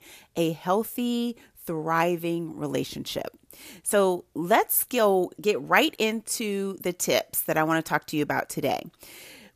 a healthy, thriving relationship. So, let's go get right into the tips that I want to talk to you about today